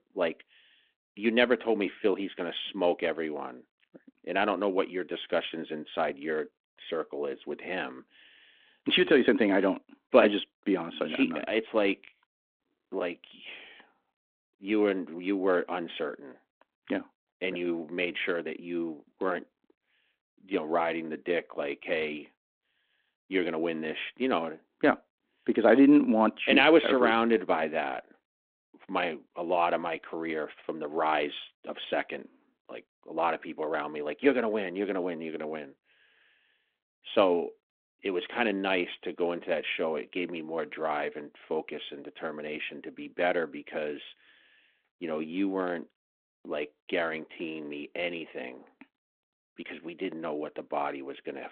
like you never told me Phil he's going to smoke everyone right. and I don't know what your discussions inside your circle is with him she would tell you something I don't but I just be honest I don't it's like like you were you were uncertain yeah and right. you made sure that you weren't you know riding the dick like hey you're gonna win this you know yeah because I didn't want you and I was ever. surrounded by that for my a lot of my career from the rise of second like a lot of people around me like you're gonna win, you're gonna win, you're gonna win so it was kind of nice to go into that show it gave me more drive and focus and determination to be better because you know you weren't like guaranteeing me anything. Because we didn't know what the body was gonna f-